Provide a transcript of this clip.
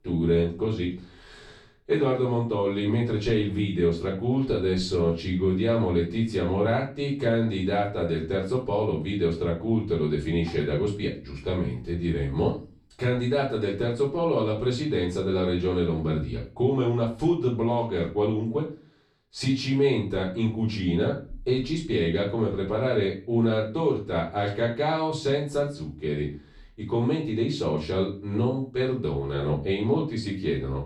Così. Edoardo Montolli, mentre c'è il video stracult, adesso ci godiamo Letizia Moratti, candidata del Terzo Polo. Video stracult lo definisce Dagospia, giustamente diremmo candidata del terzo polo alla presidenza della regione lombardia come una food blogger qualunque si cimenta in cucina e ci spiega come preparare una torta al cacao senza zuccheri i commenti dei social non perdonano e in molti si chiedono